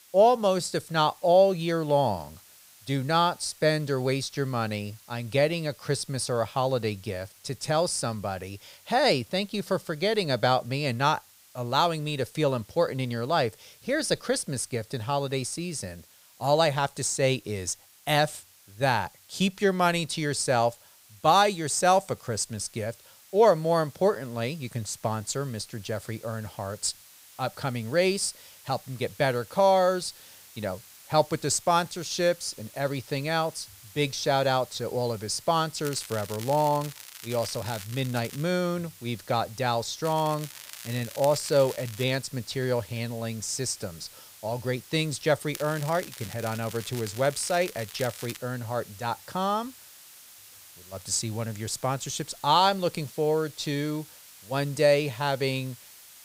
almost, if not all year long. Do not spend or waste your money on getting a Christmas or a holiday gift to tell somebody, hey, thank you for forgetting about me and not allowing me to feel important in your life. Here's a Christmas gift in holiday season. All I have to say is F that. Keep your money to yourself, buy yourself a Christmas gift. Or more importantly, you can sponsor Mr. Jeffrey Earnhardt's upcoming race, help him get better cars, you know, help with the sponsorships and everything else. Big shout out to all of his sponsors forever long. We also have Midnight Moon, we've got Dow Strong, and then also Advanced Material Handling Systems. All great things, Jeffrey Earnhardt. You can head on over to his website at jeffreyearnhardt.com. We'd love to see one of your sponsorships. I'm looking forward to one day having